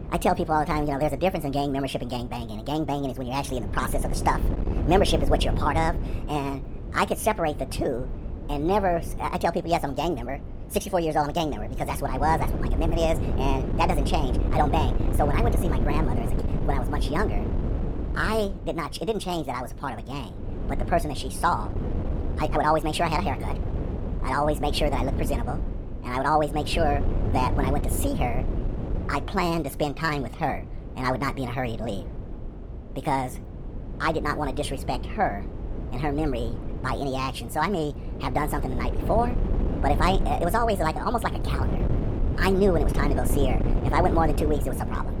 I tell people all the time, you know, there's a difference in gang membership and gang banging. And gang banging is when you're actually in the process of the stuff. Membership is what you're a part of, and I could separate the two and never I tell people, yes, I'm a gang member. 64 years old, I'm a gang member because that's what I was, that's what my commitment is, and that doesn't change. I don't bang. So when I went to see my grandmother as a when I was much younger, I did not, it didn't change that I was a part of a gang, but the person that she saw, I, I would always make sure I had a haircut. I'd always make sure that I looked presentable. And I would always make sure that when I went to see her, I planned to spend time with her and I would not be in a hurry to leave because I did not want to disrespect her and her memory. By any action so I may have done something the night before but if I it was always like almost like a calendar I knew when it was time to go see her if I went more than two weeks it was a problem